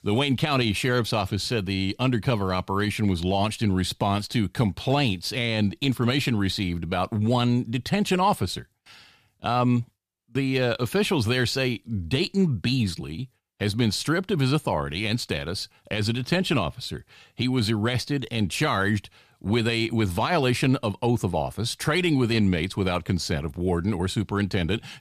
The Wayne County Sheriff's Office said the undercover operation was launched in response to complaints and information received about one detention officer. Um, the uh, officials there say Dayton Beasley has been stripped of his authority and status as a detention officer. He was arrested and charged with a with violation of oath of office, trading with inmates without consent of warden or superintendent,